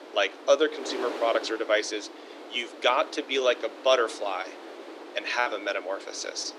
like other consumer products or devices. You've got to be like a butterfly and have a metamorphosis.